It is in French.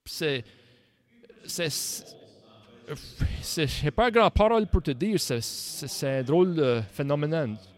c'est, c'est je n'ai pas grand parole pour te dire c'est, c'est, c'est un drôle phénomène ça